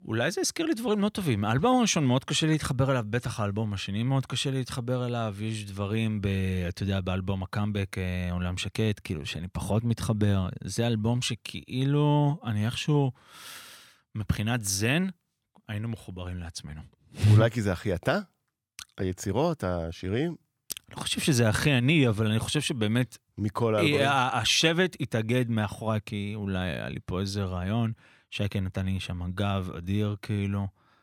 אולי זה הזכיר לי דברים מאוד טובים. האלבום הראשון מאוד קשה להתחבר אליו, בטח האלבום השני מאוד קשה להתחבר אליו. יש דברים, אתה יודע, באלבום הקאמבק, עולם שקט, כאילו שאני פחות מתחבר. זה אלבום שכאילו, אני איכשהו, מבחינת זן, היינו מחוברים לעצמנו. אולי כי זה הכי אתה? היצירות, השירים? אני לא חושב שזה הכי עני, אבל אני חושב שבאמת... מכל העברי. השבט התאגד מאחורי, כי אולי היה לי פה איזה רעיון, שקן כן נתן לי שם גב אדיר כאילו,